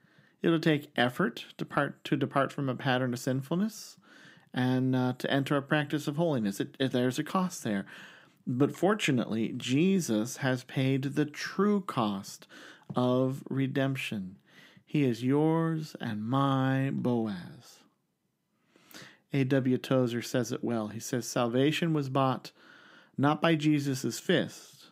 It'll take effort to depart from a pattern of sinfulness and uh, to enter a practice of holiness. It, it, there's a cost there. But fortunately, Jesus has paid the true cost of redemption. He is yours and my Boaz. A.W. Tozer says it well. He says salvation was bought not by Jesus' fist,